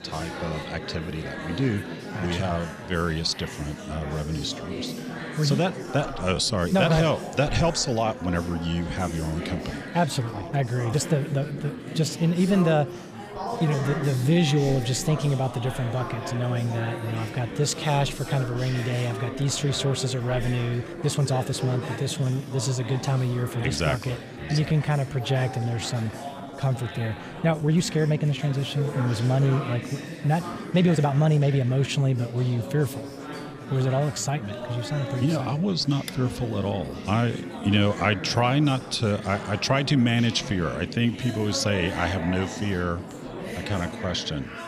type of activity that we do gotcha. we have various different uh, revenue streams were so you, that that oh, sorry no, that helps that helps a lot whenever you have your own company. Absolutely. I agree. Just the, the the just in even the you know the the visual of just thinking about the different buckets and knowing that, you know, I've got this cash for kind of a rainy day. I've got these three right. sources of revenue. This one's off this month, but this one this is a good time of year for this market exactly. exactly. and you can kind of project and there's some comfort there. Now, were you scared making this transition and was money like not maybe it was about money, maybe emotionally, but were you fearful? or was it all excitement because you sounded pretty yeah you know, i was not fearful at all i you know i try not to I, I try to manage fear i think people who say i have no fear i kind of question